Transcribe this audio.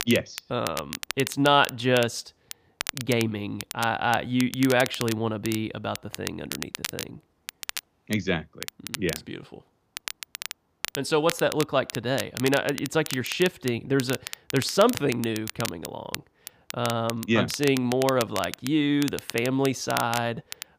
Yes. Um it's not just gaming. I. I you you actually want to be about the thing underneath the thing. Exactly. Mm, yeah. It's beautiful. And so what's that look like today? I mean, it's like you're shifting. There's a there's something new coming along. Um yeah. I'm seeing more of like you the family side